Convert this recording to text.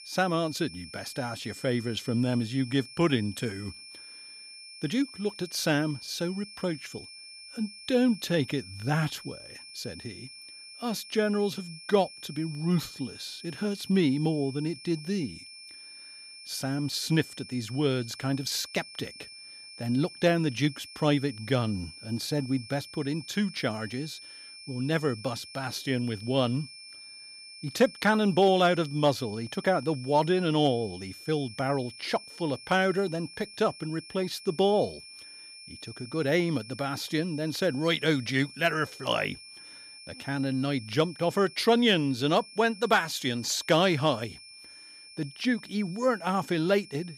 Sam answered, "You best ask your favours from them as you give pudding to." The Duke looked at Sam so reproachful, and "Don't take it that way," said he us generals have got to be ruthless it hurts me more than it did thee sam sniffed at these words kind of sceptic then looked down the duke's private gun and said we'd best put in two charges we'll never bust bastion with one. he tipped cannon ball out of muzzle he took out the wadding and all he filled barrel chock full of powder then picked up and replaced the ball he took a good aim at the bastion then said right o oh duke let her fly. The cannon knight jumped off her trunnions and up went the bastion, sky high. The duke, he weren't half elated,